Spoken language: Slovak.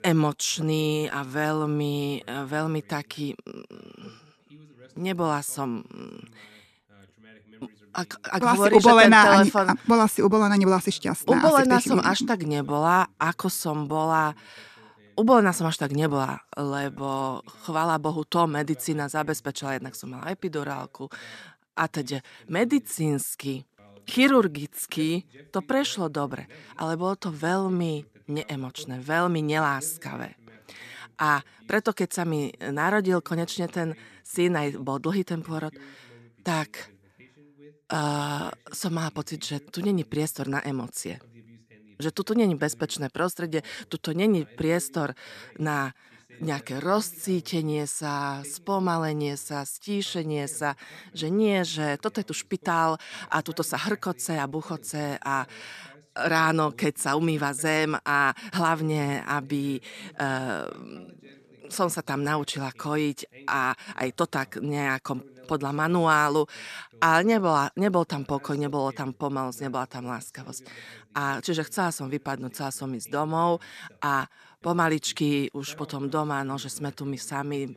emočný a veľmi veľmi taký nebola som ak, ak bola hovorí, si ubolená, telefon ne, bola si ubolená, nebola si šťastná ubolená som videu. až tak nebola ako som bola ubolená som až tak nebola lebo chvala Bohu to medicína zabezpečila jednak som mala epidurálku a teda medicínsky chirurgicky to prešlo dobre ale bolo to veľmi neemočné, veľmi neláskavé. A preto, keď sa mi narodil konečne ten syn, aj bol dlhý ten porod, tak uh, som mala pocit, že tu není priestor na emócie. Že tu není bezpečné prostredie, tu není priestor na nejaké rozcítenie sa, spomalenie sa, stíšenie sa, že nie, že toto je tu špitál a tuto sa hrkoce a buchoce a, ráno, keď sa umýva zem a hlavne, aby e, som sa tam naučila kojiť a aj to tak nejakom podľa manuálu. Ale nebol tam pokoj, nebolo tam pomalosť, nebola tam láskavosť. A, čiže chcela som vypadnúť, chcela som ísť domov a pomaličky už potom doma, no, že sme tu my sami,